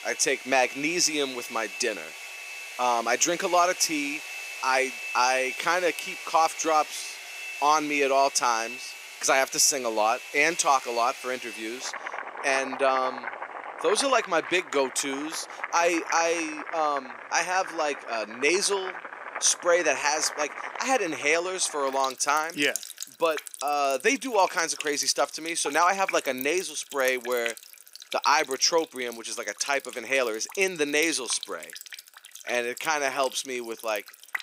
I take magnesium with my dinner. Um, I drink a lot of tea. I I kind of keep cough drops on me at all times because I have to sing a lot and talk a lot for interviews. And um, those are like my big go tos. I I um I have like a nasal spray that has like I had inhalers for a long time. Yeah, but uh, they do all kinds of crazy stuff to me. So now I have like a nasal spray where. The ibrotropium, which is like a type of inhaler, is in the nasal spray, and it kind of helps me with like